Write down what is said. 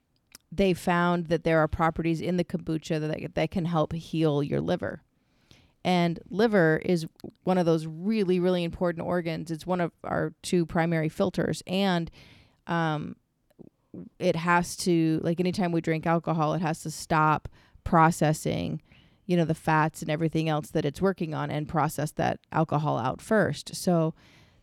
they found that there are properties in the kombucha that they, that can help heal your liver and liver is one of those really really important organs it's one of our two primary filters and um it has to, like anytime we drink alcohol, it has to stop processing, you know, the fats and everything else that it's working on and process that alcohol out first. So